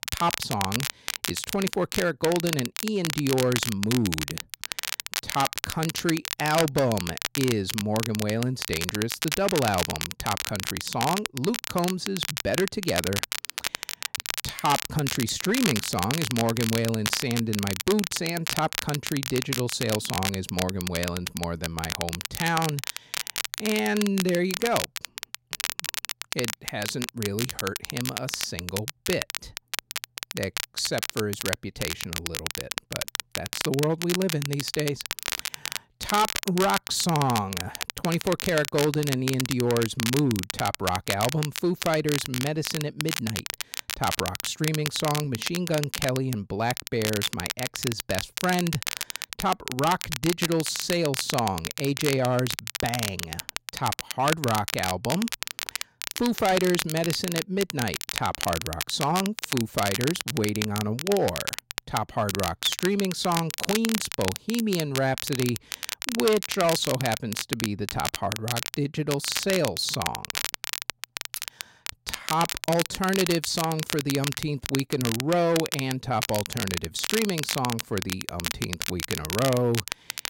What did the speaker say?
pop song is 24 karat golden and ian dior's mood top country album is morgan whalen's dangerous the double album top country song luke combs's better together Top country streaming song is Morgan Whalen's Sand in My Boots, and top country digital sales song is Morgan Whalen's More Than My Hometown. And there you go. It hasn't really hurt him a single bit, except for his reputation a little bit, but that's the world we live in these days. Top Rock Song, 24 Karat Golden and Ian Dior's Mood. Top Rock Album, Foo Fighters, Medicine at Midnight. Top Rock Streaming Song, Machine Gun Kelly and Black Bear's My Ex's Best Friend. Top Rock Digital Sales Song, AJR's Bang. Top Hard Rock Album, Foo Fighters, Medicine at Midnight. Top Hard Rock Song, Foo Fighters, Waiting on a War. Top Hard Rock Streaming Song, Queen's Bohemian Rhapsody. Which also happens to be the top hard rock digital sales song. Top alternative song for the umpteenth week in a row and top alternative streaming song for the umpteenth week in a row